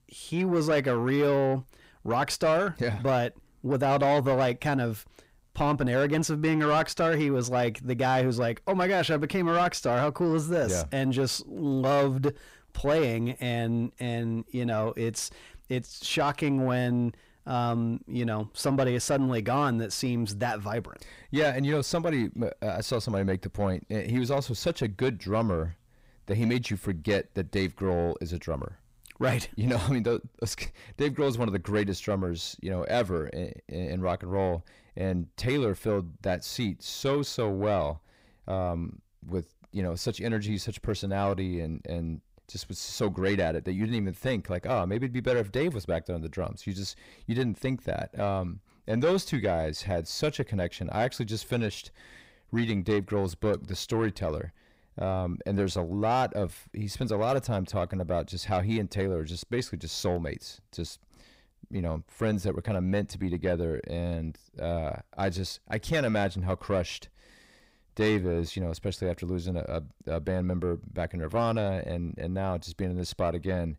he was like a real rock star. Yeah. But without all the like kind of pomp and arrogance of being a rock star, he was like the guy who's like, Oh my gosh, I became a rock star, how cool is this? Yeah. And just loved playing and and you know, it's it's shocking when um, you know, somebody is suddenly gone that seems that vibrant. Yeah. And, you know, somebody, uh, I saw somebody make the point, he was also such a good drummer that he made you forget that Dave Grohl is a drummer. Right. You know, I mean, those, those, Dave Grohl is one of the greatest drummers, you know, ever in, in rock and roll. And Taylor filled that seat so, so well um, with, you know, such energy, such personality, and, and, just was so great at it that you didn't even think, like, oh, maybe it'd be better if Dave was back there on the drums. You just, you didn't think that. Um, and those two guys had such a connection. I actually just finished reading Dave Grohl's book, The Storyteller. Um, and there's a lot of, he spends a lot of time talking about just how he and Taylor are just basically just soulmates, just, you know, friends that were kind of meant to be together. And uh, I just, I can't imagine how crushed dave is you know especially after losing a, a band member back in nirvana and and now just being in this spot again